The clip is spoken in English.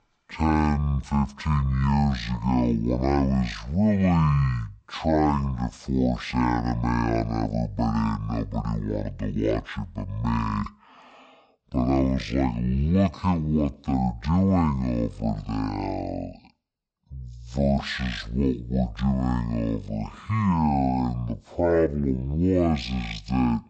10 15 years ago when i was really trying to force anime on everybody and nobody wanted to watch it but me but i was like look at what they're doing over there versus what we're doing over here and the problem was is that